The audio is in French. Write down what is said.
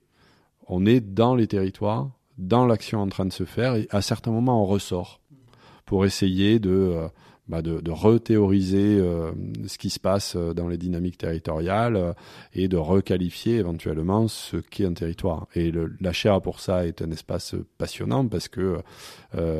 on est dans les territoires, dans l'action en train de se faire, et à certains moments, on ressort pour essayer de... Euh, bah de, de rethéoriser ce qui se passe dans les dynamiques territoriales et de requalifier éventuellement ce qu'est un territoire. Et le, la chaire, pour ça, est un espace passionnant parce